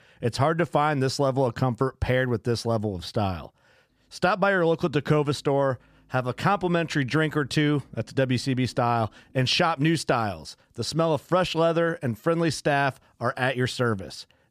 It's hard to find this level of comfort paired with this level of style. Stop by your local Tecova store, have a complimentary drink or two, that's WCB style, and shop new styles. The smell of fresh leather and friendly staff are at your service.